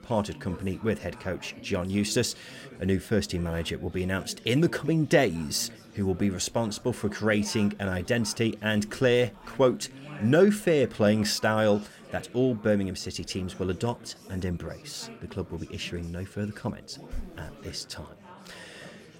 parted company with head coach John Eustace. A new first team manager will be announced in the coming days who will be responsible for creating an identity and clear quote. No fear playing style that all Birmingham City teams will adopt and embrace. The club will be issuing no further comments at this time.